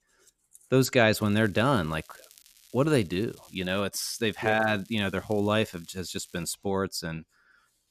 those guys, when they're done, like what do they do? You know, it's they've yeah. had you know their whole life have just, has just been sports and.